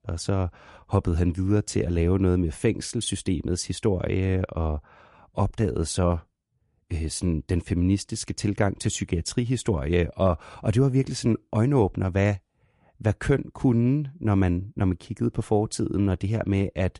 Og så hoppede han videre til at lave noget med fængselsystemets historie, og opdagede så øh, sådan den feministiske tilgang til psykiatrihistorie. Og, og det var virkelig sådan øjenåbner, hvad? Hvad køn kunne, når man, når man kiggede på fortiden, og det her med at